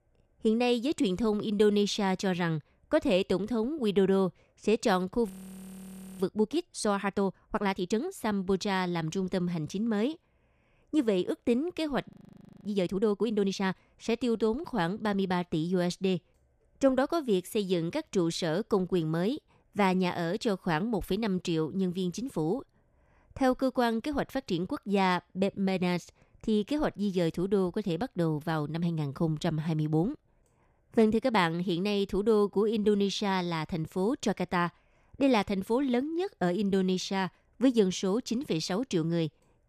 Hiện nay, giới truyền thông Indonesia cho rằng có thể Tổng thống Widodo sẽ chọn khu vực Bukit Soharto hoặc là thị trấn Sambuja làm trung tâm hành chính mới. Như vậy, ước tính kế hoạch di dời thủ đô của Indonesia sẽ tiêu tốn khoảng 33 tỷ USD, trong đó có việc xây dựng các trụ sở công quyền mới và nhà ở cho khoảng 1,5 triệu nhân viên chính phủ. Theo Cơ quan Kế hoạch Phát triển Quốc gia Bepmenas, thì kế hoạch di dời thủ đô có thể bắt đầu vào năm 2024. Vâng thưa các bạn, hiện nay thủ đô của Indonesia là thành phố Jakarta, đây là thành phố lớn nhất ở Indonesia với dân số 9,6 triệu người.